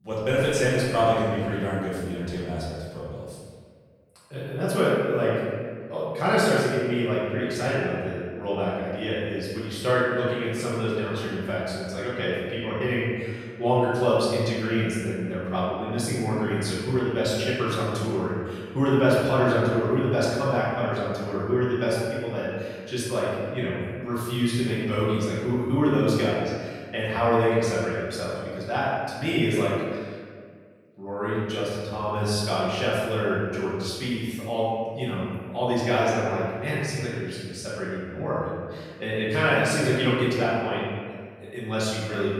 what benefits him is probably going to be pretty darn good for the entertainment aspect of pro golf. And that's what, like, Kind of starts to get me like pretty excited about the rollback idea is when you start looking at some of those downstream effects and it's like okay if people are hitting longer clubs into greens then they're probably missing more greens so who are the best chippers on tour and who are the best putters on tour who are the best comeback putters on tour who are the best people that just like you know refuse to make bogeys like who who are those guys and how are they going to separate themselves because that to me is like. Rory, Justin Thomas, Scotty Scheffler, Jordan Spieth, all you know, all these guys that I'm like, man, it seems like they're just going to separate even more. And it, it kind of seems like you don't get to that point unless you've really